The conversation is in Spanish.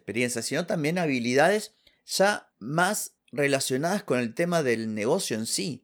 sino también habilidades ya más relacionadas con el tema del negocio en sí,